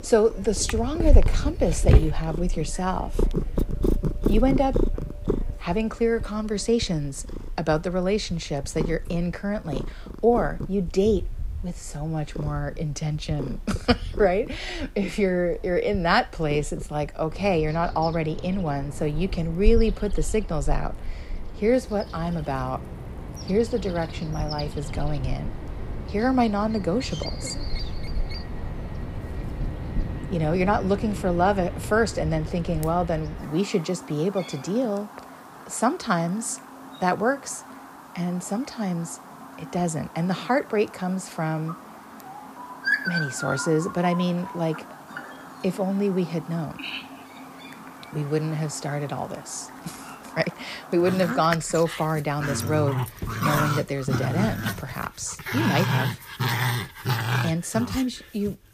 So the stronger the compass that you have with yourself, you end up having clearer conversations about the relationships that you're in currently or you date with so much more intention right if you're you're in that place it's like okay you're not already in one so you can really put the signals out here's what i'm about here's the direction my life is going in here are my non-negotiables you know, you're not looking for love at first and then thinking, well, then we should just be able to deal. Sometimes that works and sometimes it doesn't. And the heartbreak comes from many sources, but I mean, like, if only we had known, we wouldn't have started all this, right? We wouldn't have gone so far down this road knowing that there's a dead end, perhaps. You might have. And sometimes you,